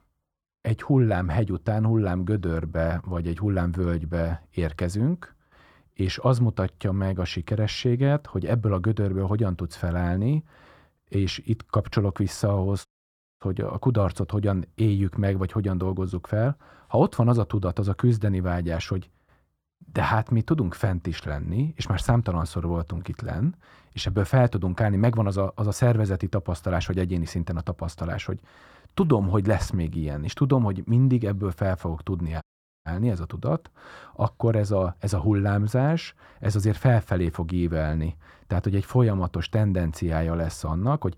egy hullám hegy után hullám gödörbe, vagy egy hullám völgybe érkezünk, és az mutatja meg a sikerességet, hogy ebből a gödörből hogyan tudsz felállni, és itt kapcsolok vissza ahhoz, hogy a kudarcot hogyan éljük meg, vagy hogyan dolgozzuk fel. Ha ott van az a tudat, az a küzdeni vágyás, hogy de hát mi tudunk fent is lenni, és már számtalanszor voltunk itt len, és ebből fel tudunk állni. megvan az a, az a szervezeti tapasztalás vagy egyéni szinten a tapasztalás, hogy tudom, hogy lesz még ilyen, és tudom, hogy mindig ebből fel fogok tudni állni ez a tudat. Akkor ez a, ez a hullámzás, ez azért felfelé fog évelni. Tehát, hogy egy folyamatos tendenciája lesz annak, hogy